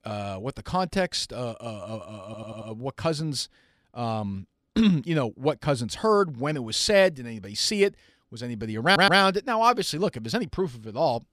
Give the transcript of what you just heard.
Uh, what the context of uh, uh, uh, uh, what Cousins, um, you know, what Cousins heard, when it was said, did anybody see it, was anybody around it? Now, obviously, look, if there's any proof of it all,